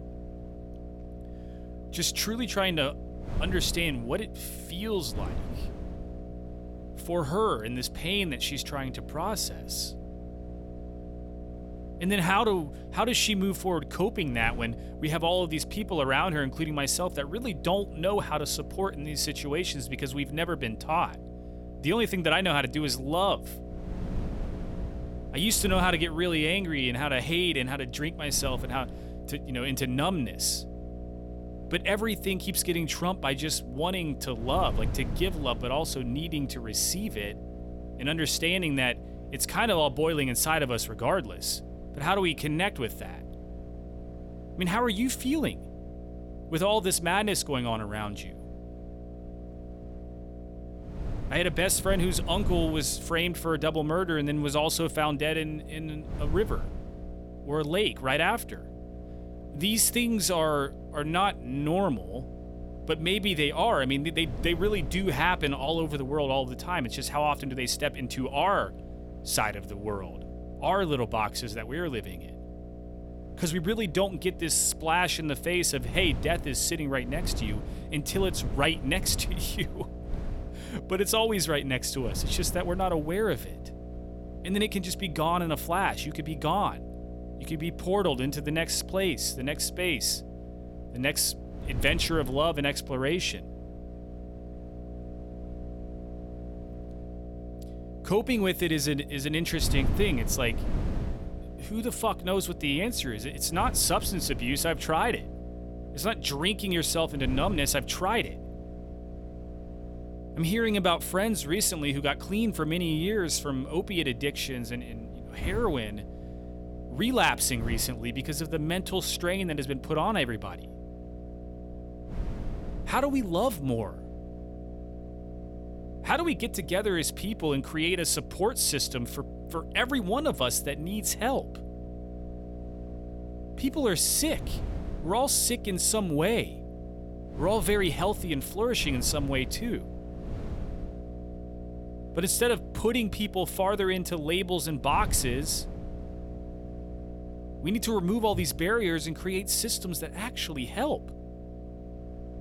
Just truly trying to understand what it feels like for her in this pain that she's trying to process. And then how to do, how does she move forward coping that when we have all of these people around her including myself that really don't know how to support in these situations because we've never been taught. The only thing that I know how to do is love. I used to know how to get really angry and how to hate and how to drink myself and how to you know into numbness. But everything keeps getting trumped by just wanting to love, like to give love, but also needing to receive it and understanding that it's kind of all boiling inside of us regardless. But how do we connect with that? I mean, how are you feeling with all this madness going on around you? I had a best friend whose uncle was framed for a double murder and then was also found dead in, in a river or a lake right after. These things are. Are not normal, but maybe they are. I mean, they, they really do happen all over the world all the time. It's just how often do they step into our side of the world, our little boxes that we're living in? Because we really don't get this splash in the face of, hey, death is sitting right next to you until it's right next to you. but it's always right next to us. It's just that we're not aware of it. And then it can just be gone in a flash. You could be gone, you could be portaled into the next place, the next space. The next adventure of love and exploration. Coping with it is an, is an interesting thing. It's like, who the fuck knows what the answer is? It's not substance abuse. I've tried it, it's not drinking yourself into numbness. I've tried it. I'm hearing about friends recently who got clean for many years from opiate addictions and, and you know, heroin relapsing recently because of the mental strain that has been put on everybody. How do we love more? How do we get together as people and create a support system for, for every one of us that needs help? People are sick. We're all sick in some way. We're all very healthy and flourishing in some way, too. But instead of putting people farther into labels and boxes, we need to remove all these barriers and create systems that actually help